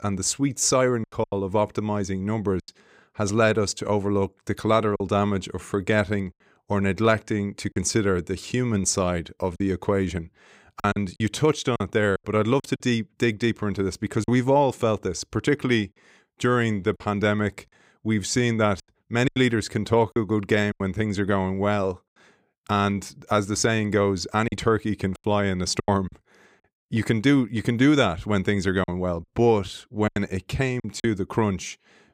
and the sweet siren call of optimizing numbers, has led us to overlook the collateral damage of forgetting or neglecting to consider the human side of the equation. And you touched on it there, but I'd love to deep, dig deeper into this because we've all felt this, particularly during the pandemic. We've seen that many leaders can talk a good game when things are going well. And as the saying goes, any turkey can fly in a storm. You can do you can do that when things are going well. But when it came to the crunch,